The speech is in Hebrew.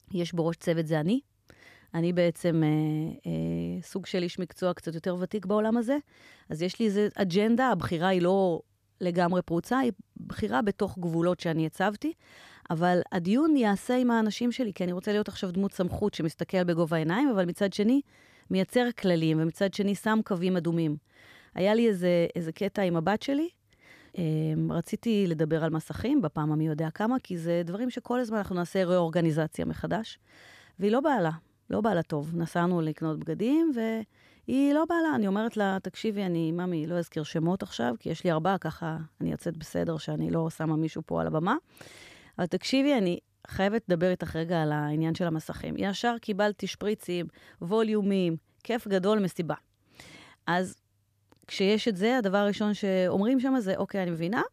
יש בראש צוות, זה אני. אני בעצם אה, אה, סוג של איש מקצוע קצת יותר ותיק בעולם הזה. אז יש לי איזה אג'נדה, הבחירה היא לא... לגמרי פרוצה, היא בחירה בתוך גבולות שאני הצבתי, אבל הדיון ייעשה עם האנשים שלי, כי אני רוצה להיות עכשיו דמות סמכות שמסתכל בגובה העיניים, אבל מצד שני מייצר כללים, ומצד שני שם קווים אדומים. היה לי איזה, איזה קטע עם הבת שלי, רציתי לדבר על מסכים, בפעם המי יודע כמה, כי זה דברים שכל הזמן אנחנו נעשה ראורגניזציה מחדש, והיא לא בעלה, לא בעלה טוב. נסענו לקנות בגדים ו... היא לא בעלה, אני אומרת לה, תקשיבי, אני, ממי, לא אזכיר שמות עכשיו, כי יש לי ארבעה, ככה אני יוצאת בסדר שאני לא שמה מישהו פה על הבמה. אבל תקשיבי, אני חייבת לדבר איתך רגע על העניין של המסכים. ישר קיבלתי שפריצים, ווליומים, כיף גדול, מסיבה. אז כשיש את זה, הדבר הראשון שאומרים שם זה, אוקיי, אני מבינה,